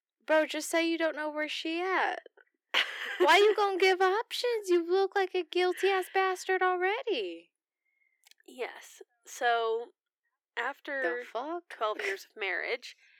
bro, just say you don't know where she at. why are you gonna give options? you look like a guilty-ass bastard already. yes. so after the fuck? 12 years of marriage.